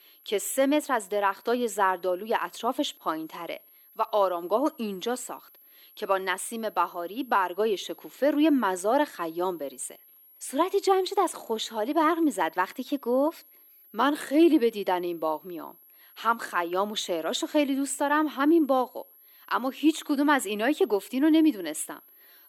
که سه متر از درختای زردالوی اطرافش پایین و آرامگاه رو اینجا ساخت که با نسیم بهاری برگای شکوفه روی مزار خیام بریزه صورتی جمشید از خوشحالی برق میزد وقتی که گفت من خیلی به دیدن این باغ میام. هم خیام و شعراشو خیلی دوست دارم همین باغو. اما هیچ کدوم از اینایی که گفتین رو نمیدونستم.